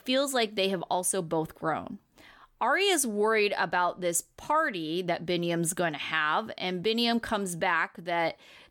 feels like they have also both grown ari is worried about this party that binyam's going to have and binyam comes back that